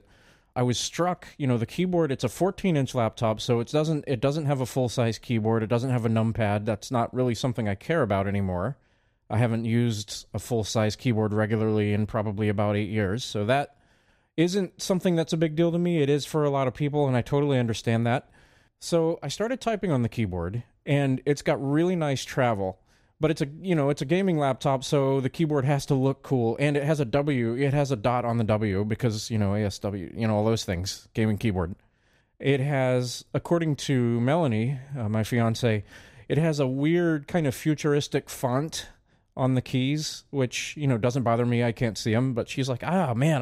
i was struck you know the keyboard it's a 14 inch laptop so it doesn't it doesn't have a full size keyboard it doesn't have a numpad that's not really something i care about anymore i haven't used a full size keyboard regularly in probably about eight years so that isn't something that's a big deal to me it is for a lot of people and i totally understand that so i started typing on the keyboard and it's got really nice travel but it's a you know it's a gaming laptop so the keyboard has to look cool and it has a W it has a dot on the W because you know ASW you know all those things gaming keyboard it has according to Melanie uh, my fiance it has a weird kind of futuristic font on the keys which you know doesn't bother me I can't see them but she's like ah